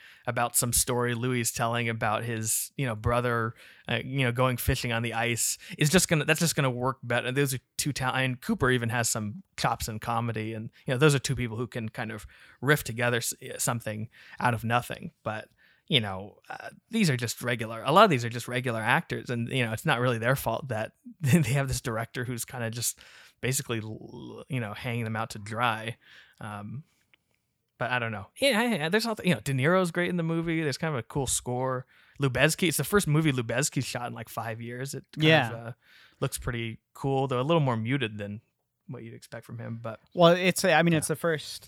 about some story. Louis is telling about his, you know, brother, uh, you know, going fishing on the ice is just going to, that's just going to work better. Those are two town ta- Cooper even has some chops and comedy. And, you know, those are two people who can kind of riff together something out of nothing, but you know, uh, these are just regular, a lot of these are just regular actors and, you know, it's not really their fault that they have this director who's kind of just basically, you know, hanging them out to dry. Um, but I don't know. Yeah, there's nothing you know, De Niro's great in the movie. There's kind of a cool score. Lubezki, it's the first movie Lubezki's shot in like five years. It kind yeah. of uh, looks pretty cool, though a little more muted than what you'd expect from him. But well, it's, I mean, yeah. it's the first O.